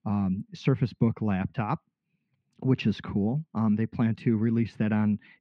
surface book laptop which is cool um, they plan to release that on